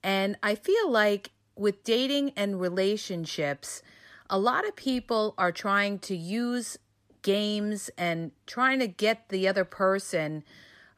And I feel like with dating and relationships, a lot of people are trying to use games and trying to get the other person